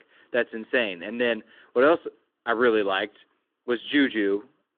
that's insane. And then what else I really liked was Juju